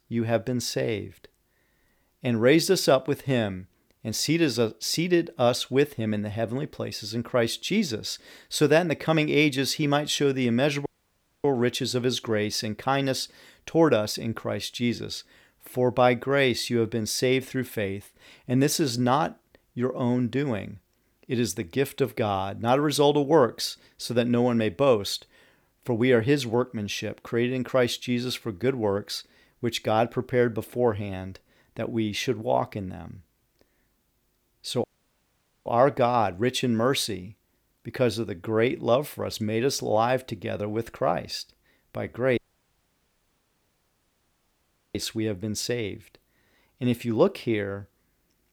you have been saved, and raised us up with Him, and seated us with Him in the heavenly places in Christ Jesus, so that in the coming ages He might show the immeasurable riches of His grace and kindness toward us in Christ Jesus. For by grace you have been saved through faith, and this is not your own doing. It is the gift of God, not a result of works, so that no one may boast, for we are His workmanship, created in Christ Jesus for good works, which God prepared beforehand that we should walk in them. So, our God, rich in mercy, because of the great love for us, made us alive together with Christ. By grace we have been saved. And if you look here,